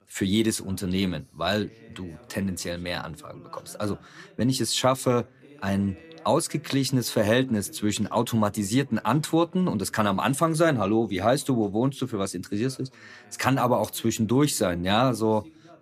für jedes unternehmen weil du tendenziell mehr anfragen bekommst. also wenn ich es schaffe ein Ausgeglichenes Verhältnis zwischen automatisierten Antworten und es kann am Anfang sein Hallo wie heißt du wo wohnst du für was interessierst du dich es kann aber auch zwischendurch sein ja so